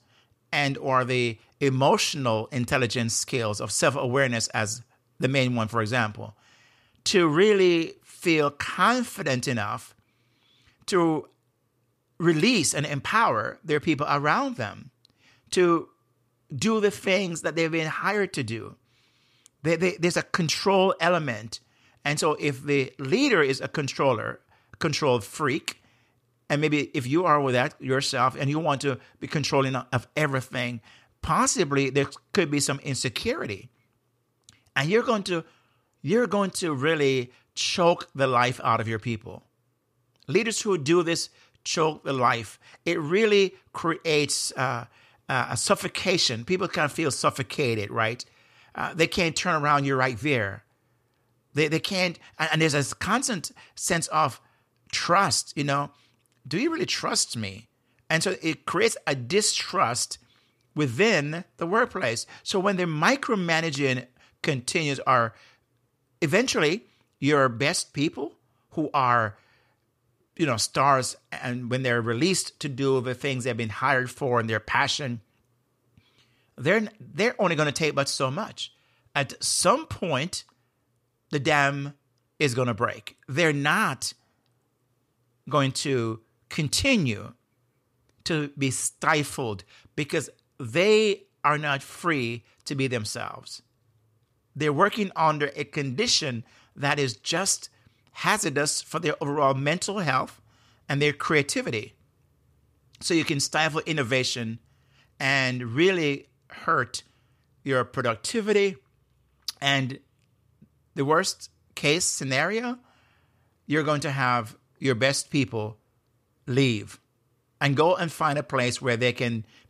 and or the emotional intelligence skills of self-awareness as the main one for example to really feel confident enough to release and empower their people around them to do the things that they've been hired to do there's a control element and so if the leader is a controller a control freak and maybe if you are with that yourself, and you want to be controlling of everything, possibly there could be some insecurity, and you're going to you're going to really choke the life out of your people. Leaders who do this choke the life. It really creates a, a suffocation. People can of feel suffocated, right? Uh, they can't turn around you right there. They they can't, and there's a constant sense of trust, you know. Do you really trust me, and so it creates a distrust within the workplace, so when their micromanaging continues are eventually your best people who are you know stars and when they're released to do the things they've been hired for and their passion they're they're only gonna take but so much at some point. the dam is gonna break they're not going to Continue to be stifled because they are not free to be themselves. They're working under a condition that is just hazardous for their overall mental health and their creativity. So you can stifle innovation and really hurt your productivity. And the worst case scenario, you're going to have your best people. Leave and go and find a place where they can